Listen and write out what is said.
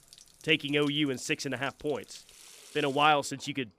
Taking OU and six and a half points. Been a while since you could